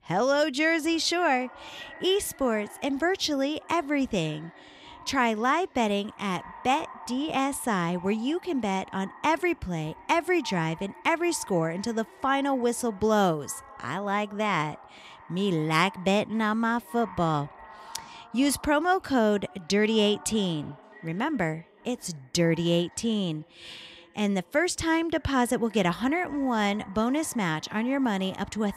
Hello, Jersey Shore. Esports and virtually everything. Try live betting at BetDSI where you can bet on every play, every drive, and every score until the final whistle blows. I like that. Me like betting on my football. Use promo code DIRTY18. Remember, it's DIRTY18. And the first-time deposit will get a 101 bonus match on your money up to